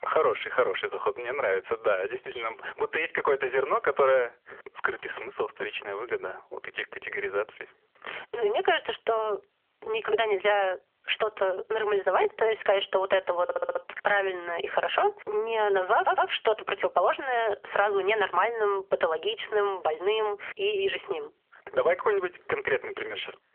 Хороший, хороший заход. Мне нравится. Да, действительно, будто есть какое-то зерно, которое скрытый смысл вторичная выгода у таких категоризаций. Ну и мне кажется, что никогда нельзя что-то нормализовать, то есть сказать, что вот это вот правильно и хорошо, не назвав что-то противоположное сразу ненормальным, патологичным, больным и, и же с ним. Давай какой-нибудь конкретный пример сейчас